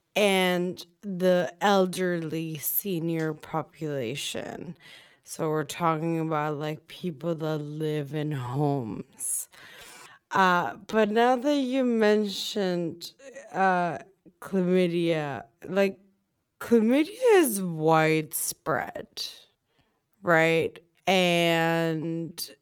and the elderly senior population. So, we're talking about like people that live in homes. Uh, but now that you mentioned uh, chlamydia, like chlamydia is widespread, right? And